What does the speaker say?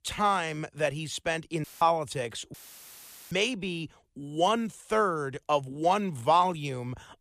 time that he spent in politics maybe one third of one volume